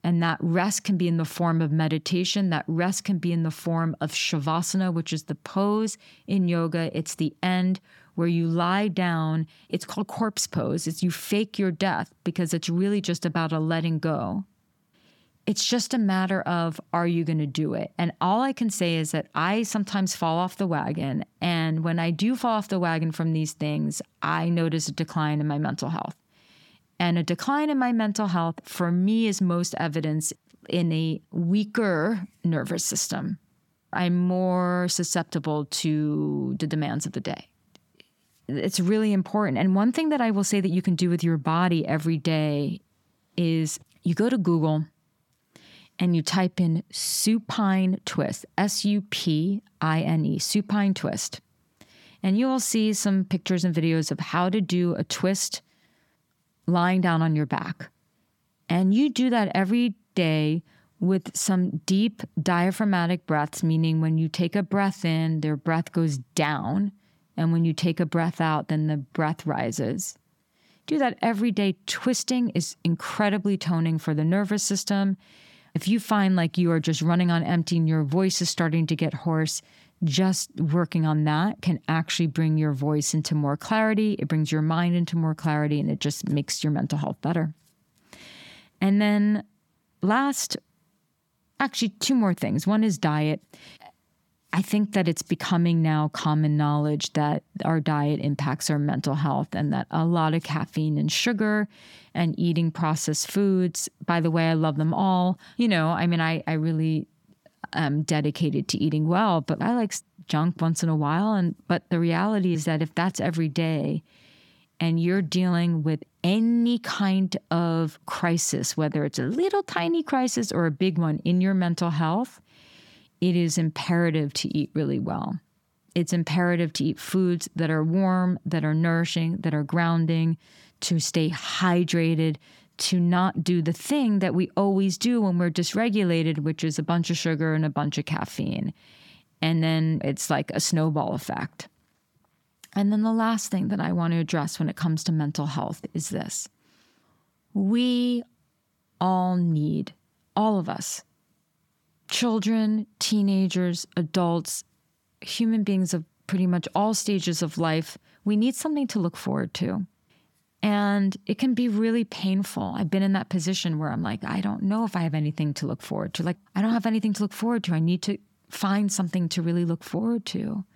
and that rest can be in the form of meditation that rest can be in the form of shavasana which is the pose in yoga it's the end where you lie down it's called corpse pose it's you fake your death because it's really just about a letting go it's just a matter of are you going to do it and all i can say is that i sometimes fall off the wagon and when i do fall off the wagon from these things i notice a decline in my mental health and a decline in my mental health for me is most evidence in a weaker nervous system. I'm more susceptible to the demands of the day. It's really important. And one thing that I will say that you can do with your body every day is you go to Google and you type in supine twist, S U P I N E, supine twist. And you'll see some pictures and videos of how to do a twist. Lying down on your back. And you do that every day with some deep diaphragmatic breaths, meaning when you take a breath in, their breath goes down. And when you take a breath out, then the breath rises. Do that every day. Twisting is incredibly toning for the nervous system. If you find like you are just running on empty and your voice is starting to get hoarse, just working on that can actually bring your voice into more clarity. It brings your mind into more clarity and it just makes your mental health better. And then, last, actually, two more things. One is diet. I think that it's becoming now common knowledge that our diet impacts our mental health and that a lot of caffeine and sugar and eating processed foods, by the way, I love them all. You know, I mean, I, I really. I'm dedicated to eating well, but I like junk once in a while. And But the reality is that if that's every day and you're dealing with any kind of crisis, whether it's a little tiny crisis or a big one in your mental health, it is imperative to eat really well. It's imperative to eat foods that are warm, that are nourishing, that are grounding, to stay hydrated. To not do the thing that we always do when we're dysregulated, which is a bunch of sugar and a bunch of caffeine. And then it's like a snowball effect. And then the last thing that I want to address when it comes to mental health is this we all need, all of us, children, teenagers, adults, human beings of pretty much all stages of life, we need something to look forward to. And it can be really painful. I've been in that position where I'm like, I don't know if I have anything to look forward to. Like, I don't have anything to look forward to. I need to find something to really look forward to.